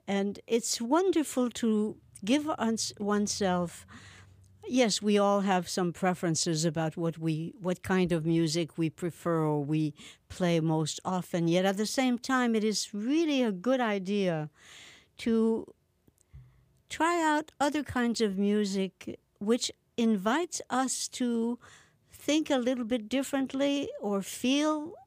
and it's wonderful to give on- oneself. Yes, we all have some preferences about what we, what kind of music we prefer or we play most often. Yet at the same time, it is really a good idea. To try out other kinds of music, which invites us to think a little bit differently or feel